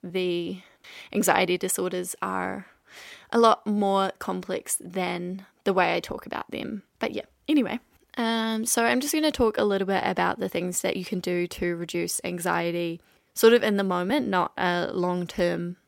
the anxiety disorders are a lot more complex than the way I talk about them. But yeah, anyway. Um, so, I'm just going to talk a little bit about the things that you can do to reduce anxiety, sort of in the moment, not a long term